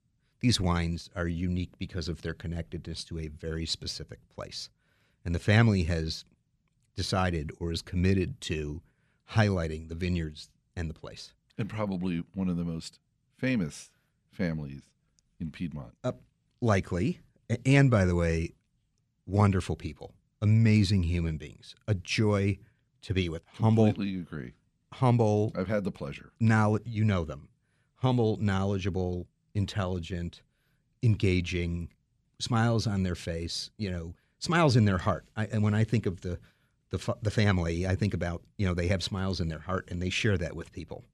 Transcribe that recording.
These wines are unique because of their connectedness to a very specific place, and the family has decided or is committed to highlighting the vineyards and the place. And probably one of the most famous families in Piedmont. Uh, likely, and by the way, wonderful people, amazing human beings, a joy to be with. I Humble. agree. Humble. I've had the pleasure. Now you know them. Humble, knowledgeable, intelligent, engaging, smiles on their face, you know, smiles in their heart. I, and when I think of the, the the family, I think about, you know, they have smiles in their heart and they share that with people,